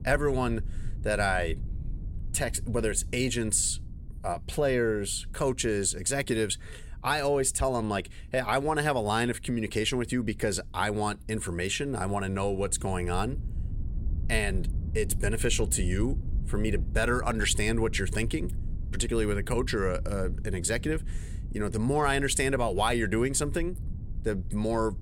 everyone that i text whether it's agents uh, players coaches executives i always tell them like hey i want to have a line of communication with you because i want information i want to know what's going on and it's beneficial to you for me to better understand what you're thinking particularly with a coach or a, a, an executive you know the more i understand about why you're doing something the more